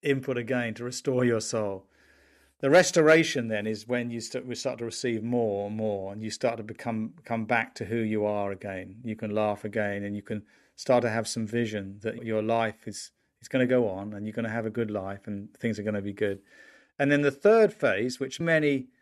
input again to restore your soul. The restoration then is when you start we start to receive more and more, and you start to become come back to who you are again. You can laugh again and you can start to have some vision that your life is is going to go on, and you're going to have a good life, and things are going to be good. And then the third phase, which many